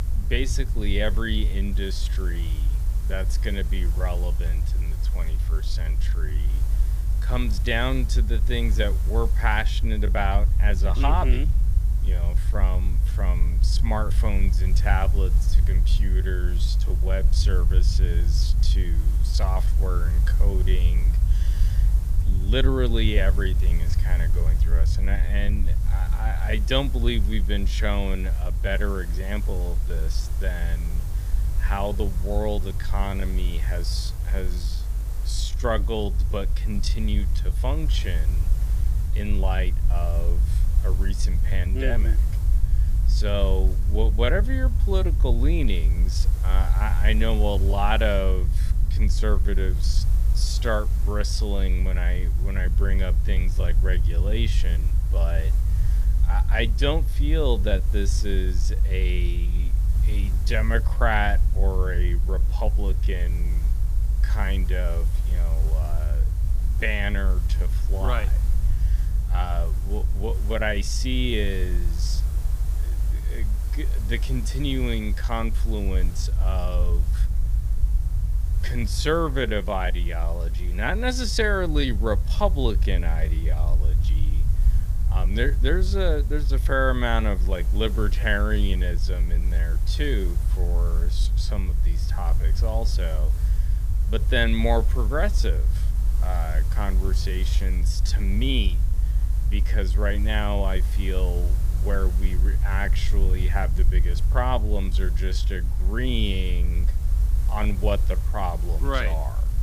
Basically, every industry that's going to be relevant in the 21st century comes down to the things that we're passionate about as a mm-hmm. hobby, you know, from from smartphones and tablets to computers to web services to software and coding, literally everything is kind of going through us. And, and I, I don't believe we've been shown a better example of this than how the world economy has has struggled but continued to function in light of a recent pandemic. Mm-hmm. So whatever your political leanings, uh, I know a lot of conservatives start bristling when I when I bring up things like regulation. But I don't feel that this is a a Democrat or a Republican kind of you know uh, banner to fly. Right. Uh, wh- what I see is the continuing confluence of conservative ideology, not necessarily Republican ideology. Um, there, there's a there's a fair amount of like libertarianism in there too for s- some of these topics also, but then more progressive uh, conversations to meet because right now I feel where we re- actually have the biggest problems are just agreeing on what the problems right. are.